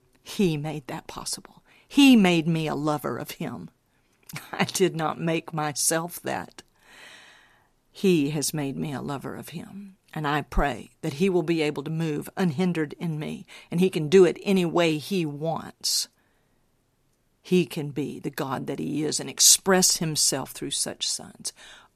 He made that possible. He made me a lover of him. I did not make myself that. He has made me a lover of Him, and I pray that He will be able to move unhindered in me, and He can do it any way He wants. He can be the God that He is and express Himself through such sons.